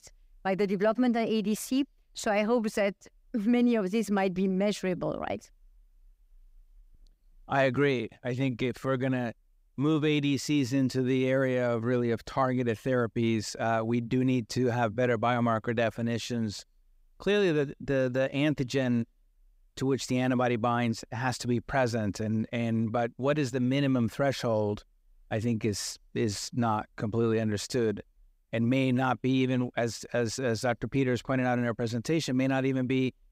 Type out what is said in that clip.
by the development of ADC. So I hope that many of these might be measurable, right? I agree. I think if we're going to. Move ADCs into the area of really of targeted therapies. Uh, we do need to have better biomarker definitions. Clearly, the, the the antigen to which the antibody binds has to be present, and, and but what is the minimum threshold? I think is is not completely understood, and may not be even as as as Dr. Peters pointed out in our presentation, may not even be